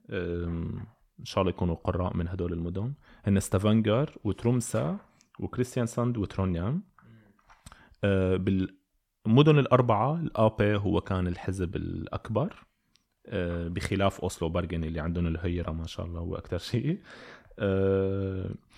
ان شاء الله يكونوا قراء من هدول المدن هن ستافنجر وترومسا وكريستيان ساند وترونيان بالمدن الاربعه الابي هو كان الحزب الاكبر بخلاف اوسلو برغن اللي عندهم الهيره ما شاء الله هو اكثر شيء